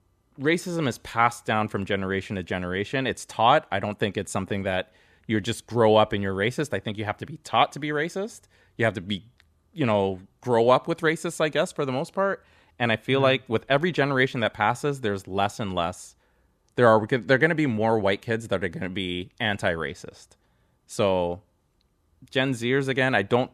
Racism is passed down from generation to generation. It's taught. I don't think it's something that you just grow up and you're racist. I think you have to be taught to be racist. You have to be, you know, grow up with racists, I guess, for the most part. And I feel mm-hmm. like with every generation that passes, there's less and less. There are. They're going to be more white kids that are going to be anti-racist. So. Gen Zers again, I don't